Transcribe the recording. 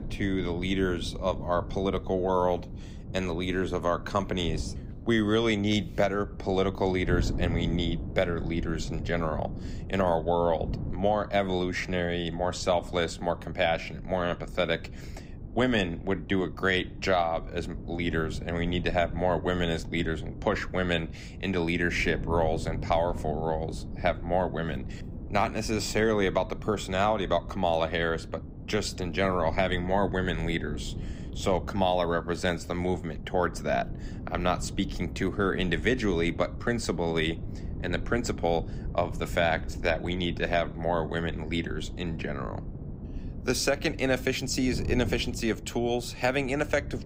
to the leaders of our political world and the leaders of our companies. We really need better political leaders and we need better leaders in general in our world. More evolutionary, more selfless, more compassionate, more empathetic. Women would do a great job as leaders, and we need to have more women as leaders and push women into leadership roles and powerful roles. Have more women. Not necessarily about the personality about Kamala Harris, but just in general, having more women leaders. So Kamala represents the movement towards that. I'm not speaking to her individually, but principally in the principle of the fact that we need to have more women leaders in general. The second inefficiency is inefficiency of tools, having